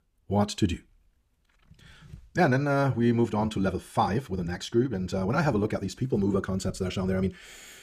what to do yeah and then uh, we moved on to level five with the next group and uh, when i have a look at these people mover concepts that are shown there i mean